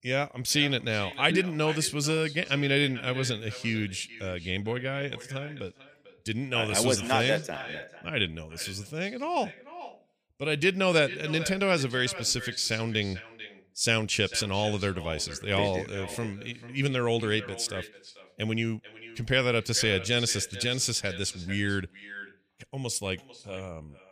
Yeah, I'm seeing it now. I didn't know this was a game. I mean, I didn't. I wasn't a huge uh, Game Boy guy at the time, but didn't know I, this I was, was not thing. that time. No, I didn't know this was a thing at all. But I did know that and Nintendo has a very specific sounding sound chips and all of their devices they, they all uh, from they e- even their older 8-bit stuff and when you compare that up to say a genesis the genesis had this weird almost like um